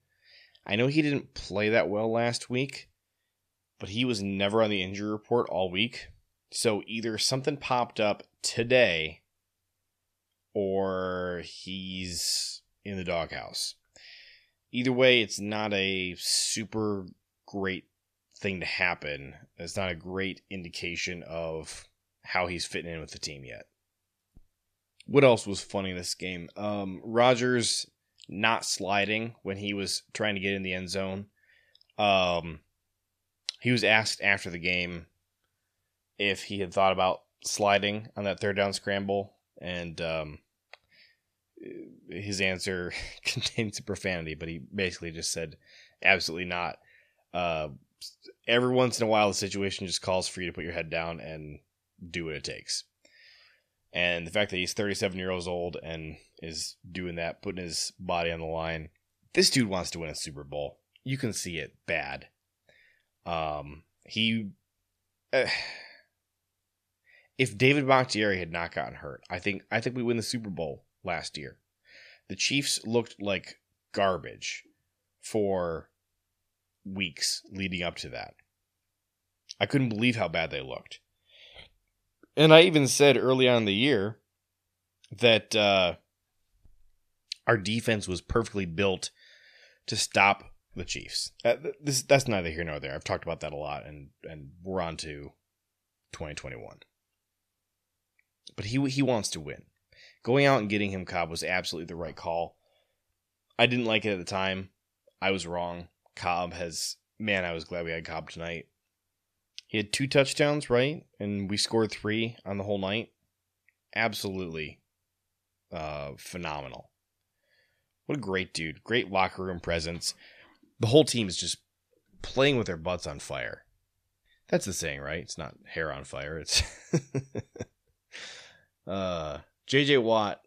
I know he didn't play that well last week, but he was never on the injury report all week, so either something popped up today or he's in the doghouse. Either way, it's not a super great thing to happen. It's not a great indication of how he's fitting in with the team yet. What else was funny in this game? Um Rogers' not sliding when he was trying to get in the end zone um, he was asked after the game if he had thought about sliding on that third down scramble and um, his answer contains profanity but he basically just said absolutely not uh, every once in a while the situation just calls for you to put your head down and do what it takes and the fact that he's 37 years old and is doing that putting his body on the line this dude wants to win a super bowl you can see it bad um he uh, if david Montgomery had not gotten hurt i think i think we win the super bowl last year the chiefs looked like garbage for weeks leading up to that i couldn't believe how bad they looked and i even said early on in the year that uh our defense was perfectly built to stop the Chiefs. That's neither here nor there. I've talked about that a lot, and we're on to 2021. But he wants to win. Going out and getting him, Cobb, was absolutely the right call. I didn't like it at the time. I was wrong. Cobb has, man, I was glad we had Cobb tonight. He had two touchdowns, right? And we scored three on the whole night. Absolutely uh, phenomenal. What a great dude. Great locker room presence. The whole team is just playing with their butts on fire. That's the saying, right? It's not hair on fire. It's Uh, JJ Watt